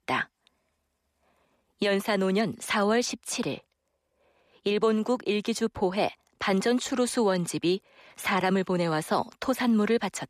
연산 5년 4월 17일 일본국 일기주포해 반전추로수 원집이 사람을 보내와서 토산물을